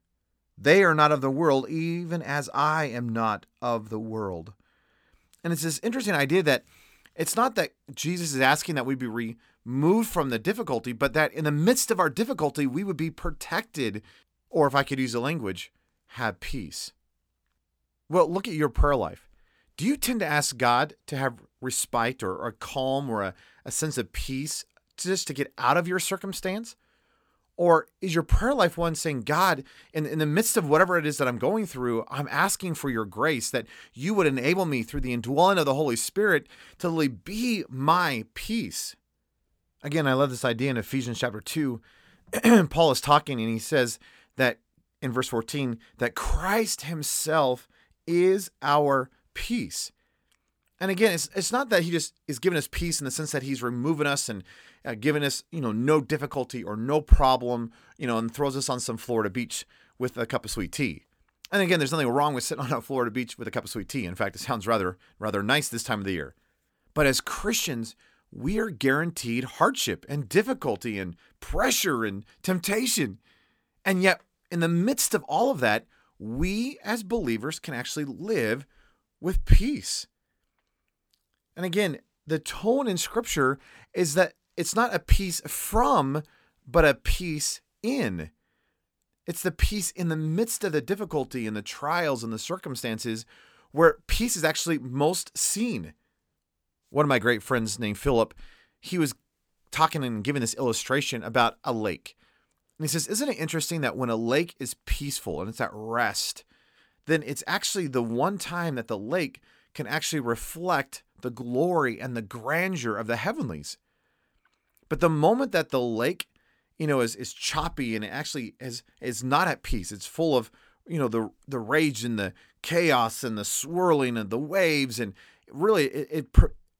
They are not of the world, even as I am not of the world. And it's this interesting idea that it's not that Jesus is asking that we be removed from the difficulty, but that in the midst of our difficulty, we would be protected. Or if I could use the language, Have peace. Well, look at your prayer life. Do you tend to ask God to have respite or a calm or a a sense of peace just to get out of your circumstance? Or is your prayer life one saying, God, in in the midst of whatever it is that I'm going through, I'm asking for your grace that you would enable me through the indwelling of the Holy Spirit to be my peace? Again, I love this idea in Ephesians chapter 2. Paul is talking and he says that in verse 14 that Christ himself is our peace. And again, it's, it's not that he just is giving us peace in the sense that he's removing us and uh, giving us, you know, no difficulty or no problem, you know, and throws us on some Florida beach with a cup of sweet tea. And again, there's nothing wrong with sitting on a Florida beach with a cup of sweet tea. In fact, it sounds rather rather nice this time of the year. But as Christians, we are guaranteed hardship and difficulty and pressure and temptation. And yet in the midst of all of that we as believers can actually live with peace and again the tone in scripture is that it's not a peace from but a peace in it's the peace in the midst of the difficulty and the trials and the circumstances where peace is actually most seen one of my great friends named philip he was talking and giving this illustration about a lake and he says, "Isn't it interesting that when a lake is peaceful and it's at rest, then it's actually the one time that the lake can actually reflect the glory and the grandeur of the heavenlies? But the moment that the lake, you know, is is choppy and it actually is is not at peace, it's full of, you know, the, the rage and the chaos and the swirling and the waves, and really, it, it per,